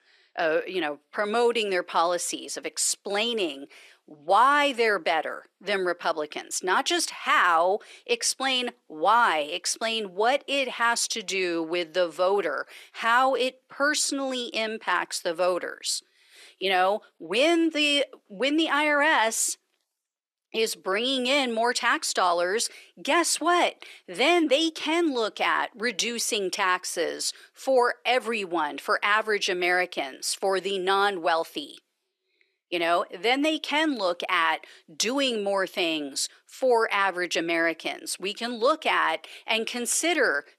uh, you know, promoting their policies of explaining why they're better than Republicans. Not just how, explain why, explain what it has to do with the voter, how it personally impacts the voters. You know, when the when the IRS. Is bringing in more tax dollars. Guess what? Then they can look at reducing taxes for everyone, for average Americans, for the non wealthy. You know, then they can look at doing more things for average Americans. We can look at and consider